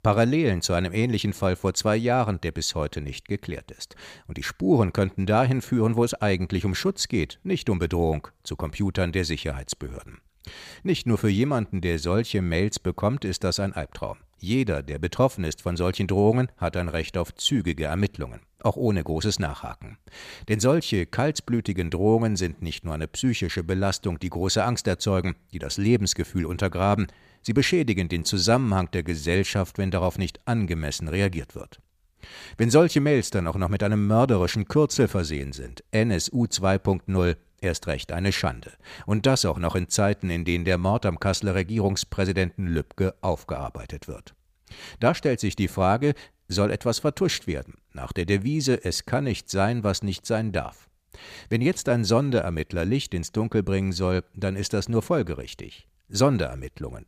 Parallelen zu einem ähnlichen Fall vor zwei Jahren, der bis heute nicht geklärt ist. Und die Spuren könnten dahin führen, wo es eigentlich um Schutz geht, nicht um Bedrohung, zu Computern der Sicherheitsbehörden. Nicht nur für jemanden, der solche Mails bekommt, ist das ein Albtraum. Jeder, der betroffen ist von solchen Drohungen, hat ein Recht auf zügige Ermittlungen auch ohne großes Nachhaken. Denn solche kaltblütigen Drohungen sind nicht nur eine psychische Belastung, die große Angst erzeugen, die das Lebensgefühl untergraben, sie beschädigen den Zusammenhang der Gesellschaft, wenn darauf nicht angemessen reagiert wird. Wenn solche Mails dann auch noch mit einem mörderischen Kürzel versehen sind, NSU 2.0, erst recht eine Schande und das auch noch in Zeiten, in denen der Mord am Kasseler Regierungspräsidenten Lübke aufgearbeitet wird. Da stellt sich die Frage, soll etwas vertuscht werden, nach der Devise, es kann nicht sein, was nicht sein darf. Wenn jetzt ein Sonderermittler Licht ins Dunkel bringen soll, dann ist das nur folgerichtig. Sonderermittlungen,